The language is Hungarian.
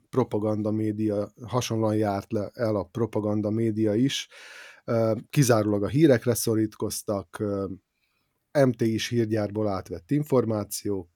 propaganda média, hasonlóan járt el a propaganda média is, kizárólag a hírekre szorítkoztak, MT is hírgyárból átvett